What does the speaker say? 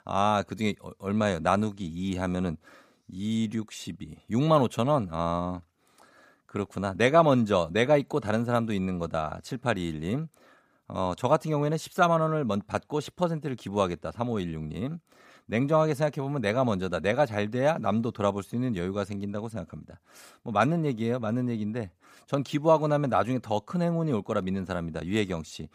아, 그 중에 얼마예요? 나누기 2 하면은 2, 6, 12. 6만 5천원? 아. 그렇구나. 내가 먼저. 내가 있고 다른 사람도 있는 거다. 7821님. 어, 저 같은 경우에는 14만 원을 받고 10%를 기부하겠다. 3516님. 냉정하게 생각해보면 내가 먼저다. 내가 잘 돼야 남도 돌아볼 수 있는 여유가 생긴다고 생각합니다. 뭐 맞는 얘기예요. 맞는 얘기인데. 전 기부하고 나면 나중에 더큰 행운이 올 거라 믿는 사람이다. 유혜경 씨.